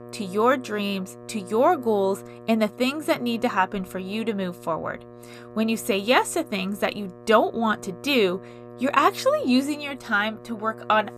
to your dreams, to your goals, and the things that need to happen for you to move forward. When you say yes to things that you don't want to do, you're actually using your time to work on